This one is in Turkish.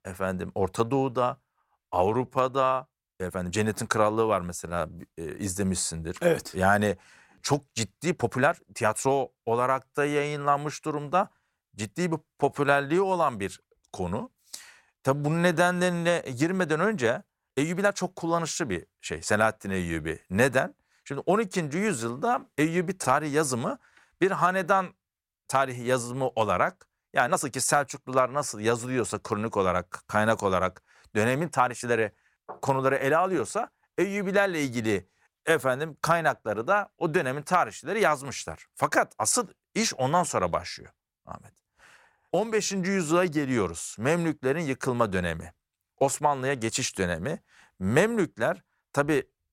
efendim Orta Doğu'da, Avrupa'da, efendim Cennet'in Krallığı var mesela e, izlemişsindir. Evet. Yani çok ciddi popüler tiyatro olarak da yayınlanmış durumda ciddi bir popülerliği olan bir konu. Tabi bunun nedenlerine girmeden önce Eyyubiler çok kullanışlı bir şey. Selahattin Eyyubi. Neden? Şimdi 12. yüzyılda Eyyubi tarih yazımı bir hanedan tarihi yazımı olarak... Yani nasıl ki Selçuklular nasıl yazılıyorsa kronik olarak, kaynak olarak dönemin tarihçileri konuları ele alıyorsa Eyyubilerle ilgili efendim kaynakları da o dönemin tarihçileri yazmışlar. Fakat asıl iş ondan sonra başlıyor. Ahmet. 15. yüzyıla geliyoruz. Memlüklerin yıkılma dönemi. Osmanlı'ya geçiş dönemi. Memlükler tabi